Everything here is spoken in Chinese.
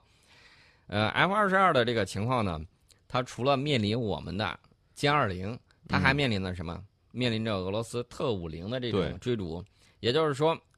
。呃，F 二十二的这个情况呢，它除了面临我们的歼二零，它还面临着什么？嗯、面临着俄罗斯特五零的这种追逐。也就是说